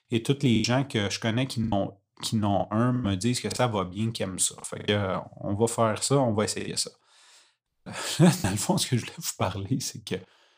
Et toutes les gens que je connais qui n'ont qui n'ont un me disent que ça va bien, qu'ils aiment ça. Fait que euh, on va faire ça, on va essayer ça. Dans le fond, ce que je voulais vous parler, c'est que